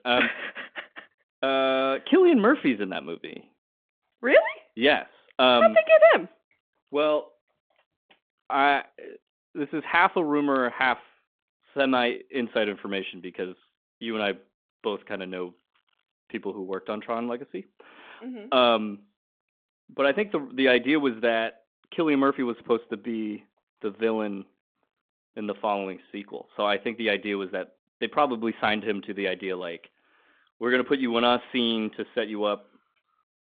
Um, uh, Killian Murphy's in that movie. Really? Yes. Um, How'd they get him? Well, I. This is half a rumor, half semi inside information because you and I. Both kind of know people who worked on Tron Legacy, mm-hmm. um, but I think the the idea was that Killian Murphy was supposed to be the villain in the following sequel. So I think the idea was that they probably signed him to the idea like we're going to put you in a scene to set you up